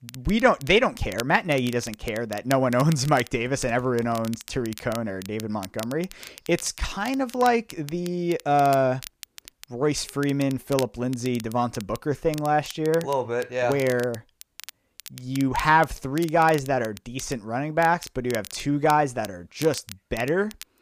We don't they don't care. Matt Nagy doesn't care that no one owns Mike Davis and everyone owns Tariq Cohn or David Montgomery. It's kind of like the uh, Royce Freeman, Philip Lindsay, Devonta Booker thing last year. A little bit, yeah. Where you have three guys that are decent running backs, but you have two guys that are just better.